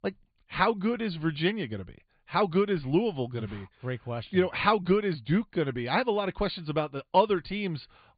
Like, how good is Virginia going to be? How good is Louisville going to be? Great question. You know, how good is Duke going to be? I have a lot of questions about the other teams